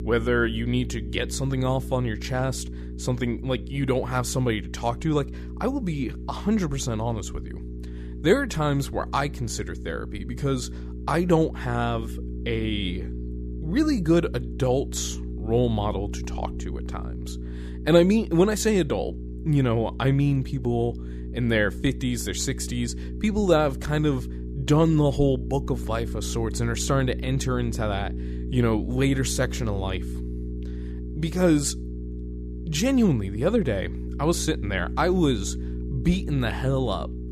whether you need to get something off on your chest, something like you don't have somebody to talk to, like I will be 100% honest with you. There are times where I consider therapy because I don't have a really good adult's role model to talk to at times. And I mean, when I say adult, you know, I mean people in their 50s, their 60s. People that have kind of done the whole book of life of sorts and are starting to enter into that, you know, later section of life. Because, genuinely, the other day, I was sitting there. I was beating the hell up.